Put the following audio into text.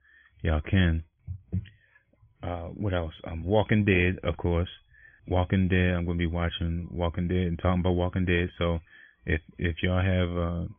y'all can. Uh, what else I'm um, walking dead of course walking dead I'm gonna be watching walking dead and talking about walking dead so if if y'all have